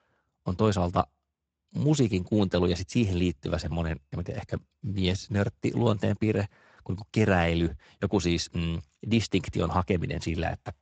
on toisaalta musiikin kuuntelu ja sit siihen liittyvä semmoinen, tiedä, ehkä miesnörtti, piirre, kuin, niin kuin keräily, joku siis mm, distinktion hakeminen sillä, että